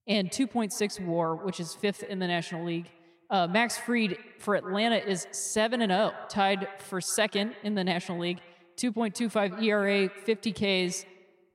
and 2.6 war, which is fifth in the National League. Uh, Max Fried for Atlanta is 7 and 0, tied for second in the National League, 2.25 ERA, 50 Ks,